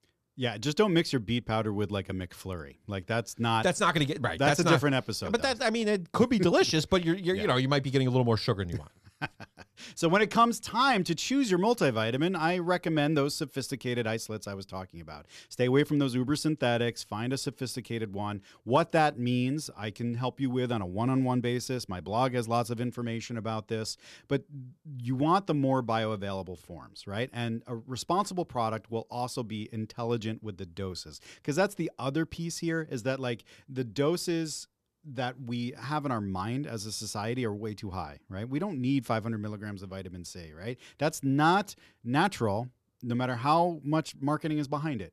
yeah just don't mix your beet powder with like a mcflurry like that's not that's not gonna get right that's, that's a not, different episode but that i mean it could be delicious but you're, you're yeah. you know you might be getting a little more sugar than you want so, when it comes time to choose your multivitamin, I recommend those sophisticated isolates I was talking about. Stay away from those uber synthetics, find a sophisticated one. What that means, I can help you with on a one on one basis. My blog has lots of information about this, but you want the more bioavailable forms, right? And a responsible product will also be intelligent with the doses, because that's the other piece here is that, like, the doses that we have in our mind as a society are way too high right we don't need 500 milligrams of vitamin C right that's not natural no matter how much marketing is behind